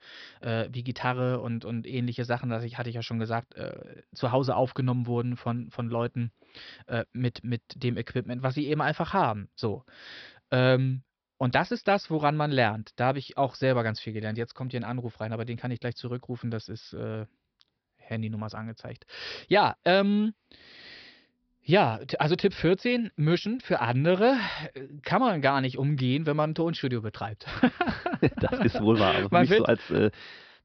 äh, wie Gitarre und und ähnliche Sachen, das ich, hatte ich ja schon gesagt, äh, zu Hause aufgenommen wurden von von Leuten äh, mit mit dem Equipment, was sie eben einfach haben. So. Ähm. Und das ist das, woran man lernt. Da habe ich auch selber ganz viel gelernt. Jetzt kommt hier ein Anruf rein, aber den kann ich gleich zurückrufen. Das ist äh, Handynummers angezeigt. Ja, ähm, ja, also Tipp 14, mischen für andere kann man gar nicht umgehen, wenn man ein Tonstudio betreibt. das ist wohl wahr. Nicht so als äh